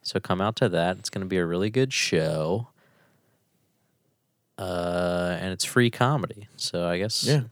So come out to that. It's going to be a really good show. Uh, and it's free comedy, so I guess yeah.